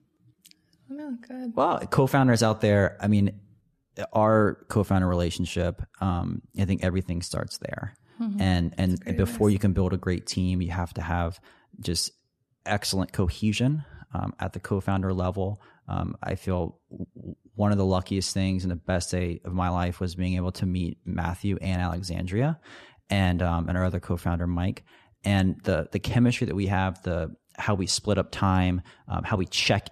Hmm. Not good. Well, co-founders out there, I mean our co-founder relationship, um, I think everything starts there. Mm-hmm. and, and before advice. you can build a great team, you have to have just excellent cohesion. Um, at the co founder level, um, I feel w- one of the luckiest things and the best day of my life was being able to meet Matthew and Alexandria and, um, and our other co founder, Mike. And the, the chemistry that we have, the, how we split up time, um, how we check